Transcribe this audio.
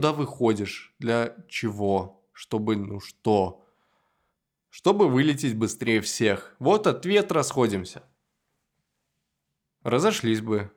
выходишь. Для чего? Чтобы, ну что? Чтобы вылететь быстрее всех. Вот ответ, расходимся. Разошлись бы.